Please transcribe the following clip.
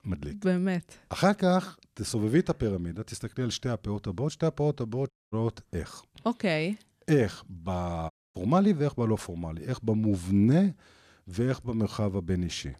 מדליק. באמת. אחר כך, תסובבי את הפירמידה, תסתכלי על שתי הפאות הבאות, שתי הפאות הבאות שואלות איך. אוקיי. Okay. איך בפורמלי ואיך בלא פורמלי, איך במובנה ואיך במרחב הבין-אישי.